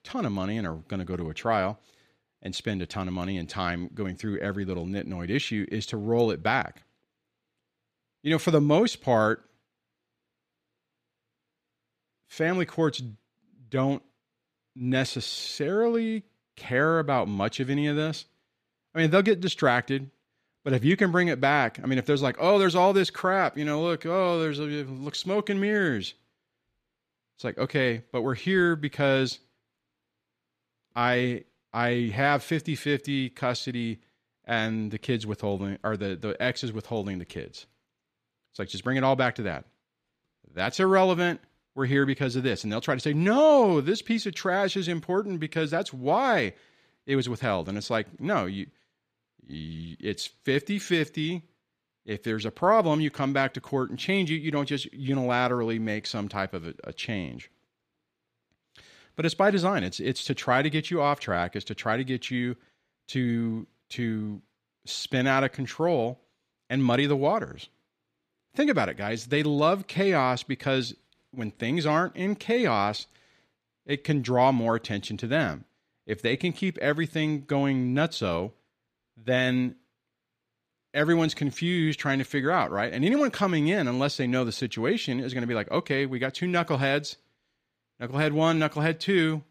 ton of money and are gonna go to a trial and spend a ton of money and time going through every little nitnoid issue, is to roll it back. You know, for the most part, family courts don't necessarily care about much of any of this. I mean, they'll get distracted, but if you can bring it back, I mean, if there's like, "Oh, there's all this crap, you know, look, oh, there's a, look smoke and mirrors." It's like, "Okay, but we're here because I I have 50/50 custody and the kids withholding or the the exes withholding the kids." It's like, just bring it all back to that. That's irrelevant. We're here because of this. And they'll try to say, no, this piece of trash is important because that's why it was withheld. And it's like, no, you, it's 50 50. If there's a problem, you come back to court and change it. You don't just unilaterally make some type of a, a change. But it's by design, it's, it's to try to get you off track, it's to try to get you to, to spin out of control and muddy the waters. Think about it, guys, they love chaos because when things aren't in chaos, it can draw more attention to them. If they can keep everything going nutso, then everyone's confused trying to figure out, right? And anyone coming in, unless they know the situation is gonna be like, okay, we got two knuckleheads, knucklehead one, knucklehead two.